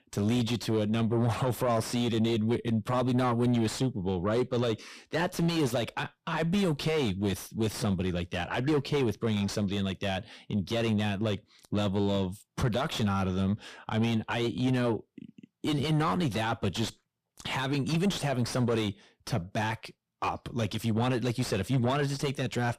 to lead you to a number one overall seed and, and probably not win you a Super Bowl, right? But like that to me is like I, I'd be okay with with somebody like that. I'd be okay with bringing somebody in like that and getting that like level of production out of them. I mean, I you know, in, in not only that but just having even just having somebody to back up like if you wanted like you said if you wanted to take that